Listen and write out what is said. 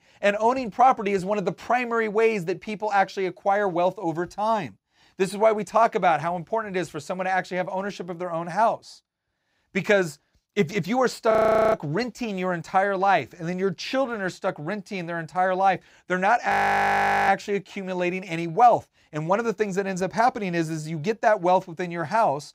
And owning property is one of the primary ways that people actually acquire wealth over time. This is why we talk about how important it is for someone to actually have ownership of their own house. Because if, if you are stuck renting your entire life and then your children are stuck renting their entire life, they're not actually accumulating any wealth. And one of the things that ends up happening is as you get that wealth within your house,